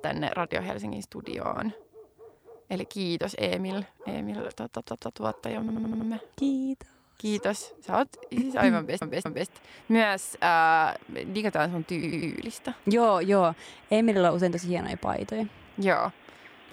tänne Radio Helsingin studioon. Eli kiitos Emil, Emil tuotta, tuottajamme. Kiitos. Kiitos. Sä oot siis aivan best. Myös äh, digataan sun tyylistä. Joo, joo. Emilillä on usein tosi hienoja paitoja. Joo,